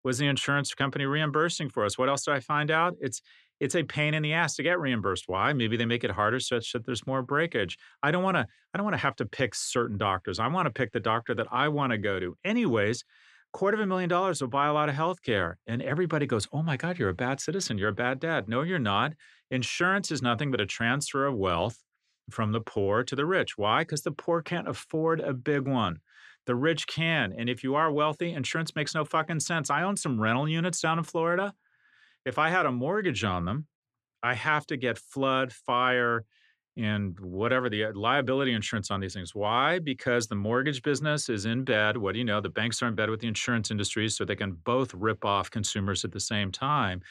was the insurance company reimbursing for us? What else do I find out? It's, it's a pain in the ass to get reimbursed. Why? Maybe they make it harder so that there's more breakage. I don't wanna I don't wanna have to pick certain doctors. I wanna pick the doctor that I want to go to. Anyways, a quarter of a million dollars will buy a lot of healthcare. And everybody goes, Oh my God, you're a bad citizen. You're a bad dad. No, you're not. Insurance is nothing but a transfer of wealth from the poor to the rich. Why? Because the poor can't afford a big one. The rich can. And if you are wealthy, insurance makes no fucking sense. I own some rental units down in Florida. If I had a mortgage on them, I have to get flood, fire, and whatever the uh, liability insurance on these things. Why? Because the mortgage business is in bed. What do you know? The banks are in bed with the insurance industry so they can both rip off consumers at the same time.